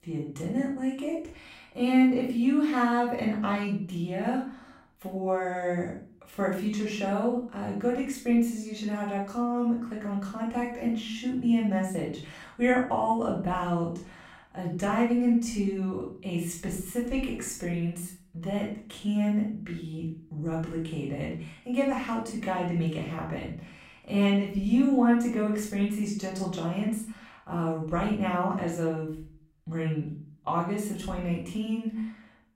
you didn't like it. And if you have an idea for for a future show, uh, go to experiencesyoushouldhave.com, Click on contact and shoot me a message. We are all about uh, diving into a specific experience that can be replicated and give a how-to guide to make it happen. And if you want to go experience these gentle giants uh, right now as of we're in August of